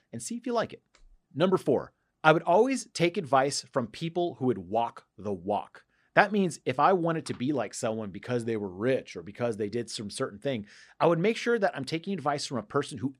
and see if you like it. Number four, I would always take advice from people who would walk the walk. That means if I wanted to be like someone because they were rich or because they did some certain thing, I would make sure that I'm taking advice from a person who